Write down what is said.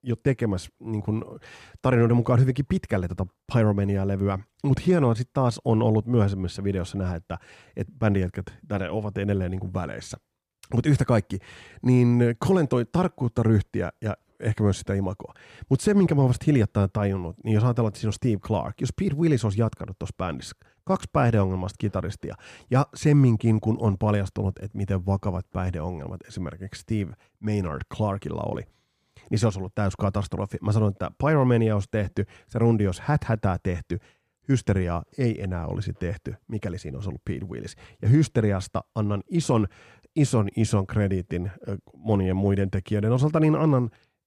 jo tekemässä niin kuin tarinoiden mukaan hyvinkin pitkälle tätä tota pyromania-levyä. Mutta hienoa sitten taas on ollut myöhemmässä videossa nähdä, että et bändijätkät tänne ovat edelleen niin kuin väleissä. Mutta yhtä kaikki, niin Colin toi tarkkuutta ryhtiä ja ehkä myös sitä Imakoa. Mutta se, minkä mä oon vasta hiljattain tajunnut, niin jos ajatellaan, että siinä on Steve Clark, jos Pete Willis olisi jatkanut tuossa bändissä. Kaksi päihdeongelmasta kitaristia. Ja semminkin, kun on paljastunut, että miten vakavat päihdeongelmat esimerkiksi Steve Maynard Clarkilla oli, niin se olisi ollut täys katastrofi. Mä sanoin, että Pyromania olisi tehty, se rundi olisi hätätään tehty, Hysteriaa ei enää olisi tehty, mikäli siinä olisi ollut Pete Willis. Ja Hysteriasta annan ison, ison, ison krediitin monien muiden tekijöiden osalta, niin annan